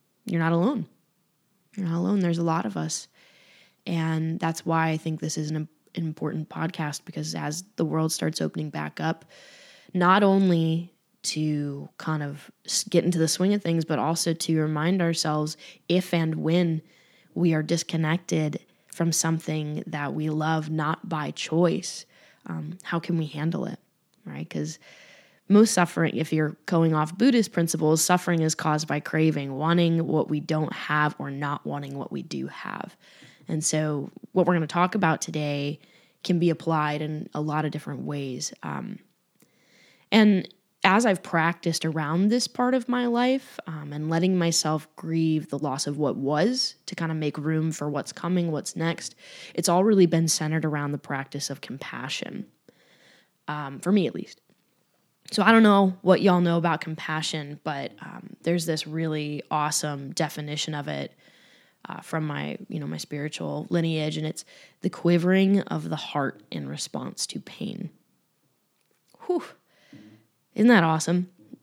you're not alone. You're not alone. There's a lot of us. And that's why I think this is an important podcast because as the world starts opening back up not only to kind of get into the swing of things, but also to remind ourselves if and when we are disconnected from something that we love not by choice, um, how can we handle it? Right? Because most suffering, if you're going off Buddhist principles, suffering is caused by craving, wanting what we don't have or not wanting what we do have. And so, what we're going to talk about today can be applied in a lot of different ways. Um, and as i've practiced around this part of my life um, and letting myself grieve the loss of what was to kind of make room for what's coming, what's next, it's all really been centered around the practice of compassion. Um, for me at least. so i don't know what y'all know about compassion, but um, there's this really awesome definition of it uh, from my, you know, my spiritual lineage, and it's the quivering of the heart in response to pain. Whew isn't that awesome